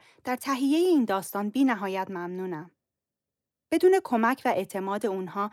در تهیه این داستان بی نهایت ممنونم. بدون کمک و اعتماد اونها